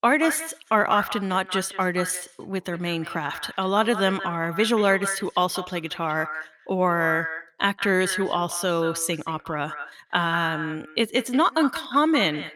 artists are often not just artists with their main craft a lot of them are visual artists who also play guitar or Actors who also sing opera. Um, it, it's not uncommon